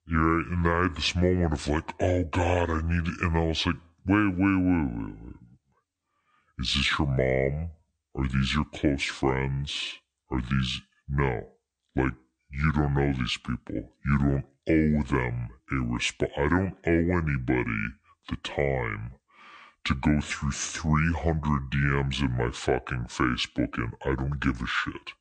You're right. And I had this moment of like, oh God, I need it. And I was like, wait, wait, wait, wait, wait, wait. Is this your mom? Are these your close friends? Are these, no, like you don't know these people. You don't owe them a response. I don't owe anybody the time to go through 300 DMs in my fucking Facebook and I don't give a shit.